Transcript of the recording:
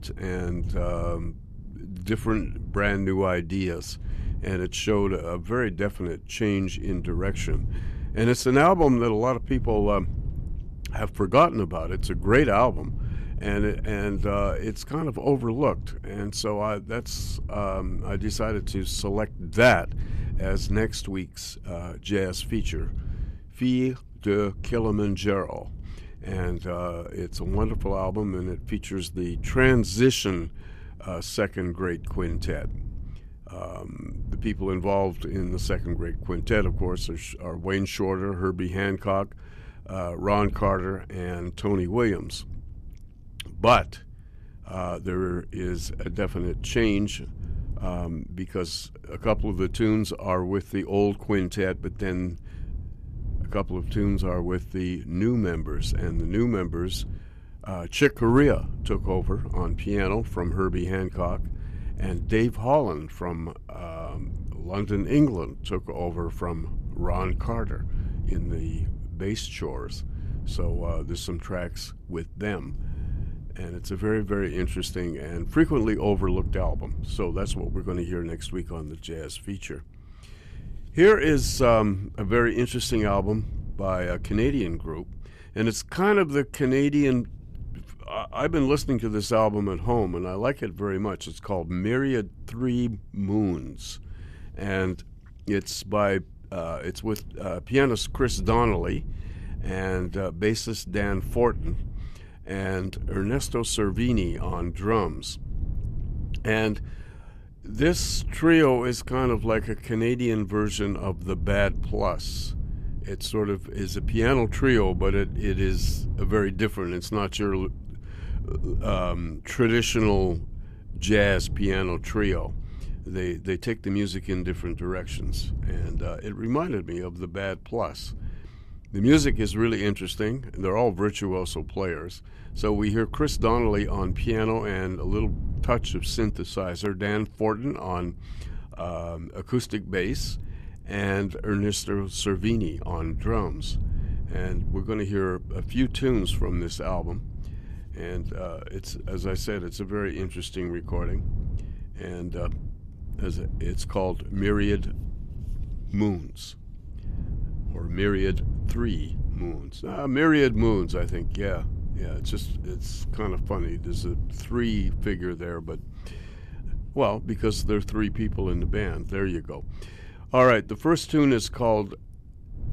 and um, different brand new ideas. And it showed a very definite change in direction. And it's an album that a lot of people um, have forgotten about. It's a great album. And, it, and uh, it's kind of overlooked. And so I, that's, um, I decided to select that as next week's uh, jazz feature, Fille de Kilimanjaro. And uh, it's a wonderful album, and it features the transition uh, second great quintet. Um, the people involved in the second great quintet, of course, are, are Wayne Shorter, Herbie Hancock, uh, Ron Carter, and Tony Williams. But uh, there is a definite change um, because a couple of the tunes are with the old quintet, but then a couple of tunes are with the new members. And the new members, uh, Chick Corea took over on piano from Herbie Hancock, and Dave Holland from um, London, England took over from Ron Carter in the bass chores. So uh, there's some tracks with them and it's a very very interesting and frequently overlooked album so that's what we're going to hear next week on the jazz feature here is um, a very interesting album by a canadian group and it's kind of the canadian i've been listening to this album at home and i like it very much it's called myriad three moons and it's by uh, it's with uh, pianist chris donnelly and uh, bassist dan fortin and Ernesto Cervini on drums. And this trio is kind of like a Canadian version of The Bad Plus. It sort of is a piano trio, but it, it is a very different. It's not your um, traditional jazz piano trio. They, they take the music in different directions, and uh, it reminded me of The Bad Plus the music is really interesting. they're all virtuoso players. so we hear chris donnelly on piano and a little touch of synthesizer, dan fortin on um, acoustic bass, and ernesto Cervini on drums. and we're going to hear a few tunes from this album. and uh, it's, as i said, it's a very interesting recording. and uh, it's called myriad moons or myriad three moons. Uh, Myriad moons, I think. Yeah. Yeah. It's just, it's kind of funny. There's a three figure there, but well, because there are three people in the band. There you go. All right. The first tune is called